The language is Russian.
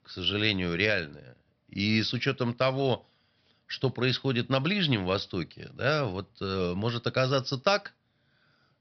к сожалению, реальная. И с учетом того, что происходит на Ближнем Востоке, да, вот может оказаться так,